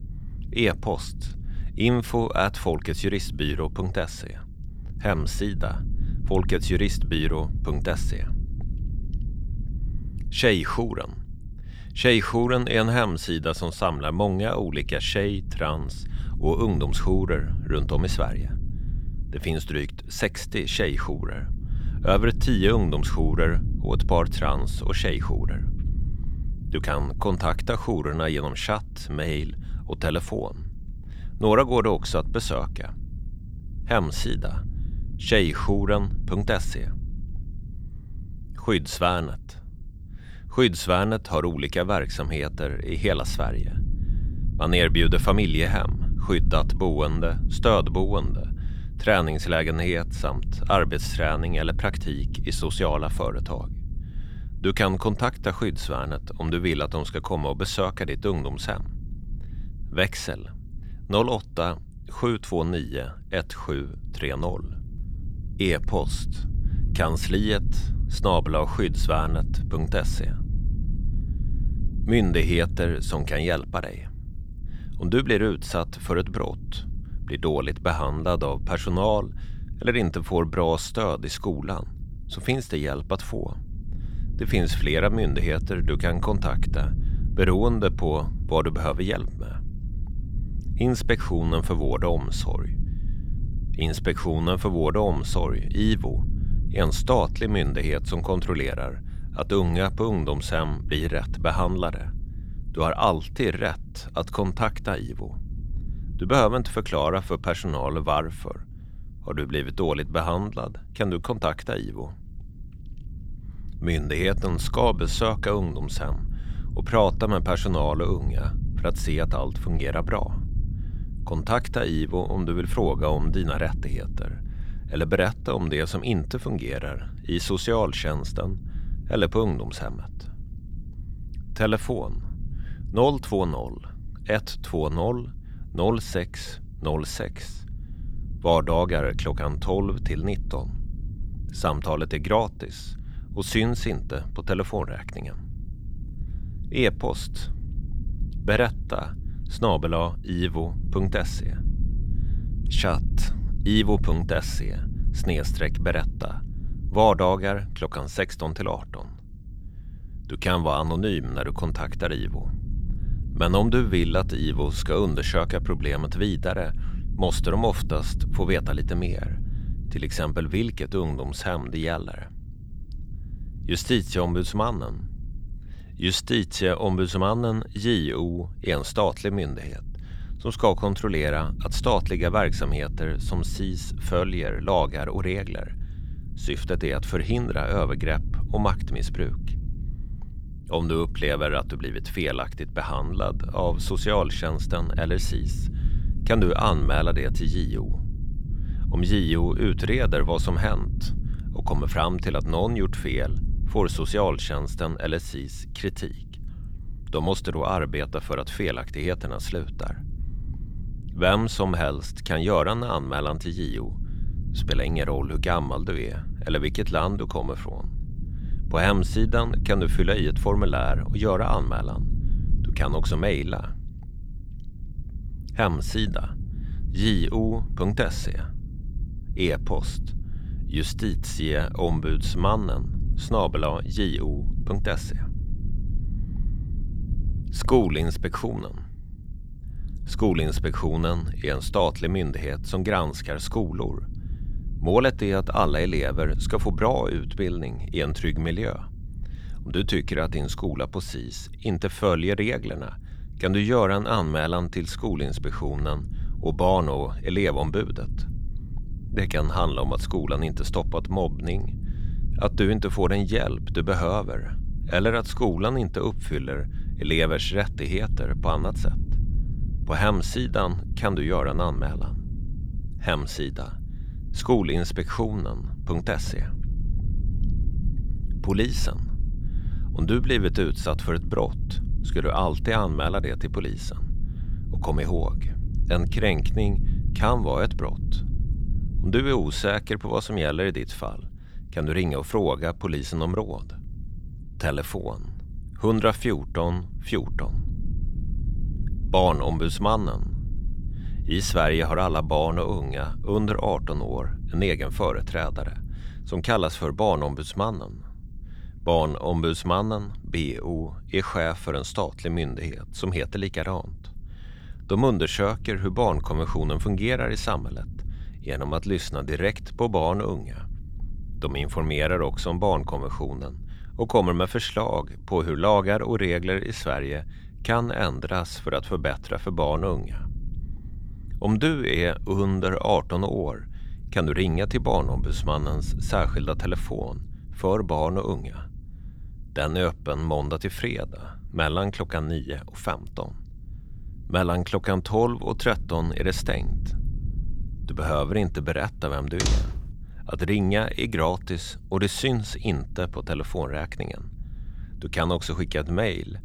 E-post info juristbyrå.se hemsida folketsjuristbyrå.se Tjejjouren Tjejjouren är en hemsida som samlar många olika tjej-, trans och runt om i Sverige. Det finns drygt 60 tjejjourer, över 10 ungdomsjourer och ett par trans och tjejjourer. Du kan kontakta jourerna genom chatt, mail och telefon. Några går det också att besöka. Hemsida tjejjouren.se Skyddsvärnet Skyddsvärnet har olika verksamheter i hela Sverige. Man erbjuder familjehem, skyddat boende, stödboende, träningslägenhet samt arbetsträning eller praktik i sociala företag. Du kan kontakta skyddsvärnet om du vill att de ska komma och besöka ditt ungdomshem. Växel 08-729 1730 E-post kansliet skyddsvärnet.se Myndigheter som kan hjälpa dig. Om du blir utsatt för ett brott, blir dåligt behandlad av personal eller inte får bra stöd i skolan, så finns det hjälp att få. Det finns flera myndigheter du kan kontakta beroende på vad du behöver hjälp med. Inspektionen för vård och omsorg. Inspektionen för vård och omsorg, IVO, är en statlig myndighet som kontrollerar att unga på ungdomshem blir rätt behandlade. Du har alltid rätt att kontakta IVO. Du behöver inte förklara för personal varför. Har du blivit dåligt behandlad kan du kontakta IVO. Myndigheten ska besöka ungdomshem och prata med personal och unga för att se att allt fungerar bra. Kontakta IVO om du vill fråga om dina rättigheter eller berätta om det som inte fungerar i socialtjänsten eller på ungdomshemmet. Telefon 020-120 0606 vardagar klockan 12-19. till 19. Samtalet är gratis och syns inte på telefonräkningen. E-post berätta snabela ivo.se Chat ivo.se berätta vardagar klockan 16-18. Du kan vara anonym när du kontaktar IVO. Men om du vill att IVO ska undersöka problemet vidare måste de oftast få veta lite mer, till exempel vilket ungdomshem det gäller. Justitieombudsmannen Justitieombudsmannen JO är en statlig myndighet som ska kontrollera att statliga verksamheter som SIS följer lagar och regler Syftet är att förhindra övergrepp och maktmissbruk. Om du upplever att du blivit felaktigt behandlad av socialtjänsten eller Sis kan du anmäla det till JO. Om JO utreder vad som hänt och kommer fram till att någon gjort fel får socialtjänsten eller Sis kritik. De måste då arbeta för att felaktigheterna slutar. Vem som helst kan göra en anmälan till JO det spelar ingen roll hur gammal du är eller vilket land du kommer ifrån. På hemsidan kan du fylla i ett formulär och göra anmälan. Du kan också mejla. Skolinspektionen Skolinspektionen är en statlig myndighet som granskar skolor Målet är att alla elever ska få bra utbildning i en trygg miljö. Om du tycker att din skola på SIS inte följer reglerna kan du göra en anmälan till Skolinspektionen och Barn och elevombudet. Det kan handla om att skolan inte stoppat mobbning, att du inte får den hjälp du behöver eller att skolan inte uppfyller elevers rättigheter på annat sätt. På hemsidan kan du göra en anmälan. Hemsida Skolinspektionen.se Polisen Om du blivit utsatt för ett brott ska du alltid anmäla det till polisen. Och kom ihåg, en kränkning kan vara ett brott. Om du är osäker på vad som gäller i ditt fall kan du ringa och fråga polisen om råd. Telefon 114 14 Barnombudsmannen i Sverige har alla barn och unga under 18 år en egen företrädare som kallas för Barnombudsmannen. Barnombudsmannen, BO, är chef för en statlig myndighet som heter likadant. De undersöker hur barnkonventionen fungerar i samhället genom att lyssna direkt på barn och unga. De informerar också om barnkonventionen och kommer med förslag på hur lagar och regler i Sverige kan ändras för att förbättra för barn och unga om du är under 18 år kan du ringa till Barnombudsmannens särskilda telefon för barn och unga. Den är öppen måndag till fredag mellan klockan 9 och 15. Mellan klockan 12 och 13 är det stängt. Du behöver inte berätta vem du är. Att ringa är gratis och det syns inte på telefonräkningen. Du kan också skicka ett mejl